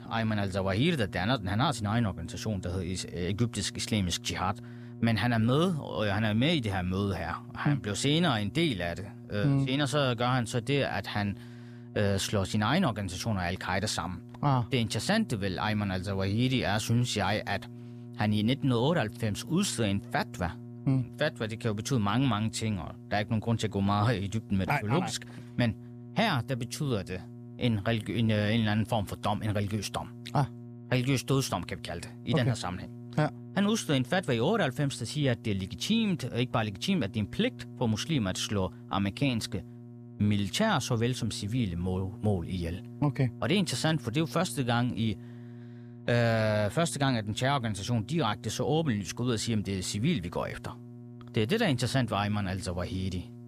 Ayman al zawahiri der danner den. Han har sin egen organisation, der hedder Ægyptisk Islamisk Jihad. Men han er med, og han er med i det her møde her. han blev senere en del af det. Mm. Uh, senere så gør han så det, at han uh, slår sin egen organisation og al-Qaida sammen. Ja. Det interessante ved Ayman al-Zawahiri er, synes jeg, at han i 1998 udstod en fatwa Mm. fatwa, det kan jo betyde mange, mange ting, og der er ikke nogen grund til at gå meget i dybden med det nej, nej, nej. Men her, der betyder det en eller religi- en, øh, en anden form for dom, en religiøs dom. Ah. Religiøs dødsdom, kan vi kalde det, i okay. den her sammenhæng. Ja. Han udstod en fatwa i 98, der siger, at det er legitimt, og ikke bare legitimt, at det er en pligt for muslimer at slå amerikanske militær, såvel som civile mål i ihjel. Okay. Og det er interessant, for det er jo første gang i... Øh, første gang at den terrororganisation direkte så åbenlyst gået ud og sige, om det er civil, vi går efter. Det er det, der er interessant, Weimar altså var